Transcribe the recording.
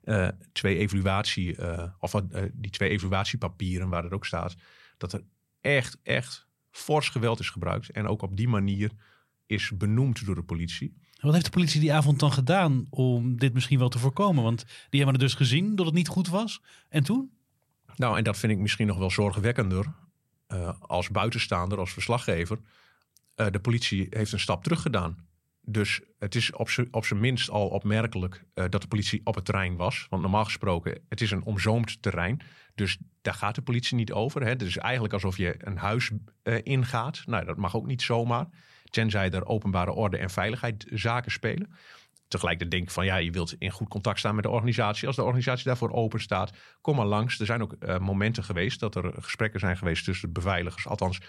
twee evaluatie, uh, of uh, die twee evaluatiepapieren waar het ook staat, dat er. Echt, echt, fors geweld is gebruikt. En ook op die manier is benoemd door de politie. Wat heeft de politie die avond dan gedaan om dit misschien wel te voorkomen? Want die hebben het dus gezien dat het niet goed was. En toen? Nou, en dat vind ik misschien nog wel zorgwekkender uh, als buitenstaander, als verslaggever. Uh, de politie heeft een stap terug gedaan. Dus het is op zijn minst al opmerkelijk dat de politie op het terrein was. Want normaal gesproken, het is een omzoomd terrein. Dus daar gaat de politie niet over. Het is eigenlijk alsof je een huis ingaat. Nou, dat mag ook niet zomaar. Tenzij er openbare orde en veiligheid zaken spelen. Tegelijkertijd de denk je van ja, je wilt in goed contact staan met de organisatie, als de organisatie daarvoor open staat, kom maar langs. Er zijn ook momenten geweest dat er gesprekken zijn geweest tussen de beveiligers, althans,